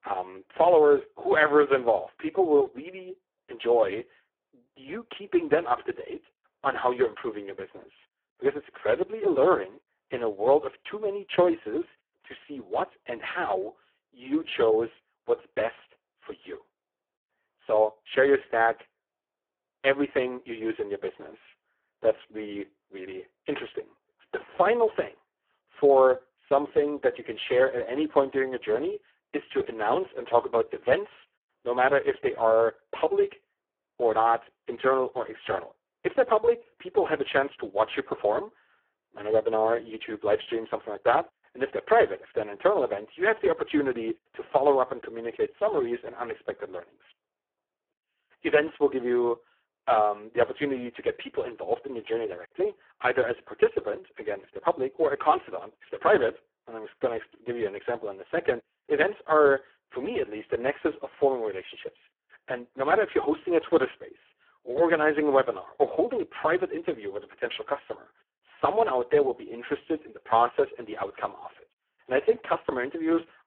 um, followers, whoever is involved. People will really enjoy you keeping them up to date on how you're improving your business because it's incredibly alluring in a world of too many choices to see what and how you chose what's best for you. So share your stack, everything you use in your business. That's really, really interesting. The final thing for something that you can share at any point during a journey is to announce and talk about events, no matter if they are public or not, internal or external. If they're public, people have a chance to watch you perform on a webinar, YouTube, live stream, something like that. And if they're private, if they're an internal event, you have the opportunity to follow up and communicate summaries and unexpected learnings. Events will give you. Um, the opportunity to get people involved in your journey directly, either as a participant, again, if they're public, or a confidant if they're private. And I'm going to ex- give you an example in a second. Events are, for me at least, the nexus of forming relationships. And no matter if you're hosting a Twitter space or organizing a webinar or holding a private interview with a potential customer, someone out there will be interested in the process and the outcome of it. And I think customer interviews